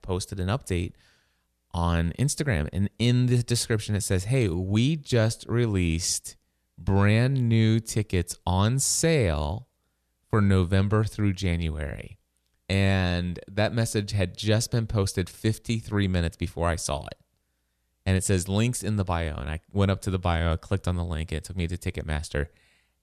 posted an update on Instagram. And in the description, it says, Hey, we just released brand new tickets on sale for November through January. And that message had just been posted 53 minutes before I saw it. And it says links in the bio. And I went up to the bio, clicked on the link, it took me to Ticketmaster.